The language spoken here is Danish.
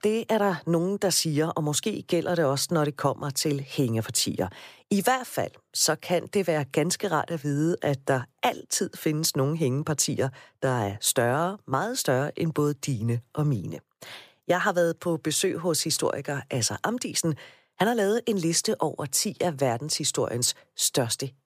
det er der nogen, der siger, og måske gælder det også, når det kommer til hængepartier. I hvert fald, så kan det være ganske rart at vide, at der altid findes nogle hængepartier, der er større, meget større end både dine og mine. Jeg har været på besøg hos historiker Asser altså Amdisen, han har lavet en liste over 10 af verdenshistoriens største